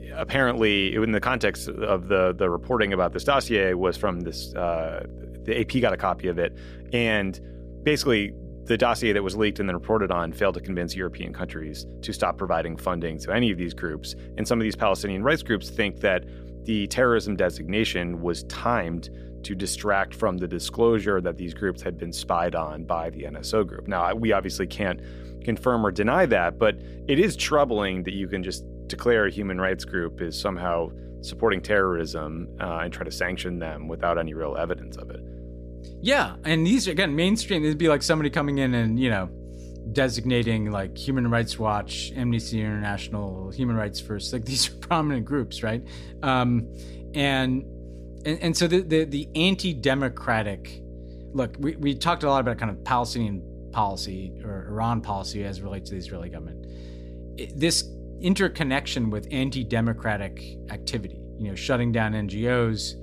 apparently in the context of the the reporting about this dossier was from this uh, the ap got a copy of it and basically the dossier that was leaked and then reported on failed to convince european countries to stop providing funding to any of these groups and some of these palestinian rights groups think that the terrorism designation was timed to distract from the disclosure that these groups had been spied on by the nso group now we obviously can't confirm or deny that but it is troubling that you can just declare a human rights group is somehow supporting terrorism uh, and try to sanction them without any real evidence of it yeah and these are again mainstream it would be like somebody coming in and you know designating like human rights watch amnesty international human rights first like these are prominent groups right um, and and, and so the the, the anti-democratic look, we, we talked a lot about kind of palestinian policy or iran policy as it relates to the israeli government. It, this interconnection with anti-democratic activity, you know, shutting down ngos,